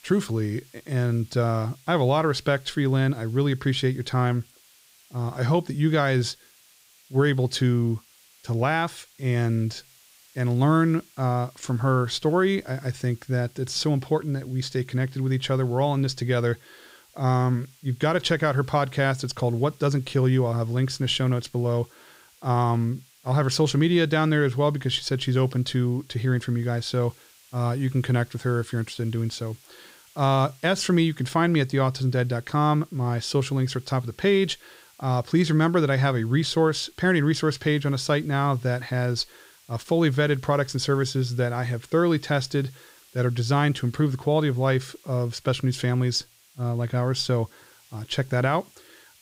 truthfully. And uh, I have a lot of respect for you, Lynn. I really appreciate your time. Uh, I hope that you guys were able to to laugh and and learn uh from her story I, I think that it's so important that we stay connected with each other we're all in this together um you've got to check out her podcast it's called what doesn't kill you i'll have links in the show notes below um i'll have her social media down there as well because she said she's open to to hearing from you guys so uh you can connect with her if you're interested in doing so uh as for me you can find me at theautismdead.com my social links are at the top of the page uh, please remember that I have a resource parenting resource page on a site now that has uh, fully vetted products and services that I have thoroughly tested, that are designed to improve the quality of life of special needs families uh, like ours. So uh, check that out.